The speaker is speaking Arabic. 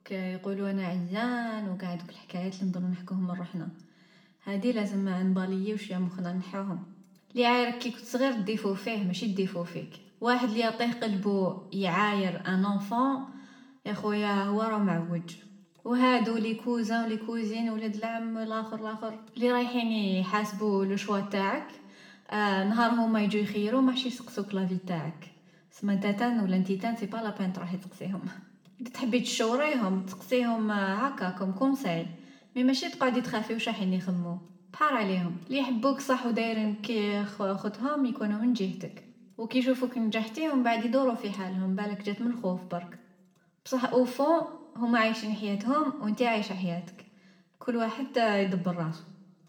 يقولوا انا عيان وكاع دوك الحكايات اللي نضلوا نحكوهم من روحنا هادي لازم نباليه وشيا مخنا نحوهم اللي عايرك كي كنت صغير ديفو فيه ماشي ديفو فيك واحد اللي يعطيه قلبه يعاير ان يا خويا هو راه معوج وهادو لي كوزان ولي كوزين ولاد العم والاخر الاخر اللي رايحين يحاسبوا لو شوا تاعك آه نهار هما يجو يخيروا ما حشي يسقسوك لا في تاعك سما ولانتيتان ولا انت سي با لا تقصيهم تحبي تشوريهم تقصيهم هكا كوم كونساي مي ماشي تقعدي تخافي وش راح يخمو بحار عليهم اللي يحبوك صح ودايرين كي خوتهم يكونوا من جهتك وكي شوفوك نجحتيهم بعد يدوروا في حالهم بالك جات من الخوف برك بصح اوفو هما عايشين حياتهم وانت عايشه حياتك كل واحد يدبر كان